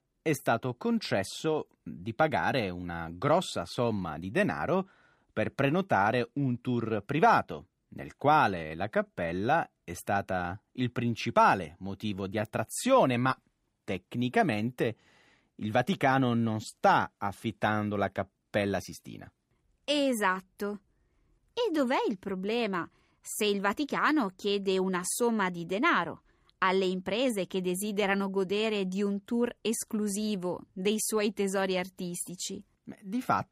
è stato concesso di pagare una grossa somma di denaro per prenotare un tour privato, nel quale la cappella è stata il principale motivo di attrazione, ma tecnicamente il Vaticano non sta affittando la cappella Sistina. Esatto. E dov'è il problema? Se il Vaticano chiede una somma di denaro alle imprese che desiderano godere di un tour esclusivo dei suoi tesori artistici. Beh, di